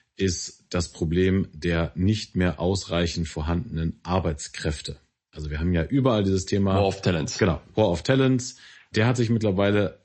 ist das Problem der nicht mehr ausreichend vorhandenen Arbeitskräfte. Also wir haben ja überall dieses Thema. War of Talents. Genau, War of Talents. Der hat sich mittlerweile